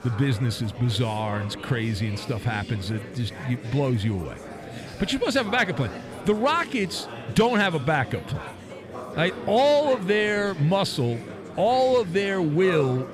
the business is bizarre and it's crazy and stuff happens that just blows you away. But you're supposed to have a backup plan. The Rockets don't have a backup plan. Right? All of their muscle, all of their will